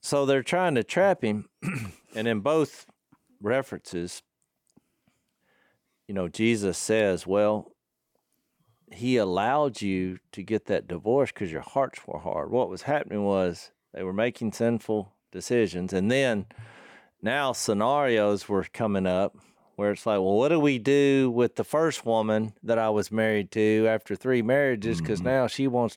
So they're trying to trap him. and in both references, you know Jesus says, well, he allowed you to get that divorce because your hearts were hard what was happening was they were making sinful decisions and then now scenarios were coming up where it's like well what do we do with the first woman that i was married to after three marriages because mm-hmm. now she wants